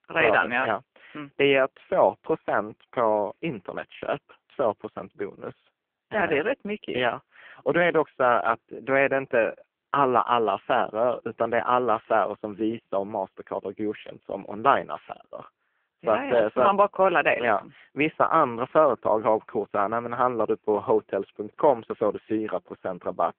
För, Redan, ja. Ja. Mm. Det ger 2 på internetköp, 2 bonus. Ja, det är rätt mycket. Ja. Och då är det också att då är det inte alla, alla affärer, utan det är alla affärer som Visa och Mastercard har godkänt som onlineaffärer. Så, ja, att, ja, så, så att, man bara kollar det. Liksom. Ja. Vissa andra företag har kort, så här, men handlar du på Hotels.com så får du 4